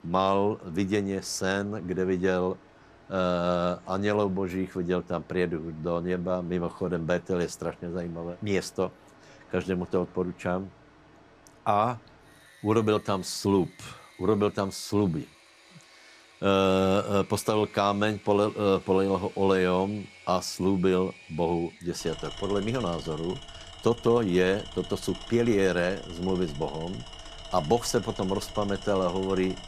mal vidění sen, kde viděl Anjelo Božích, viděl tam předhůr do neba. mimochodem Betel je strašně zajímavé město. Každému to doporučím. A urobil tam slub, urobil tam sluby. Postavil kámen polehl ho olejom a slubil Bohu 10 Podle mýho názoru toto je, toto jsou piljere zmluvy s Bohem. A Boh se potom rozpamětal a hovorí,